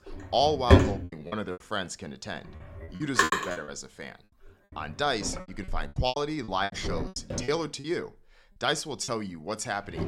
all while hoping one of their friends can attend. You deserve better as a fan. On Dice, you can find quality live shows tailored to you. Dice will tell you what’s happening